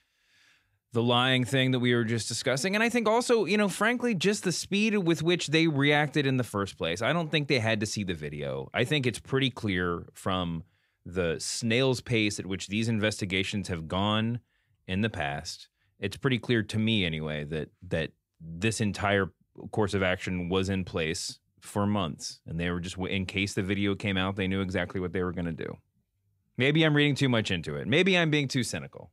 the lying thing that we were just discussing and i think also you know frankly just the speed with which they reacted in the first place i don't think they had to see the video i think it's pretty clear from the snail's pace at which these investigations have gone in the past it's pretty clear to me anyway that that this entire course of action was in place for months and they were just in case the video came out they knew exactly what they were going to do maybe i'm reading too much into it maybe i'm being too cynical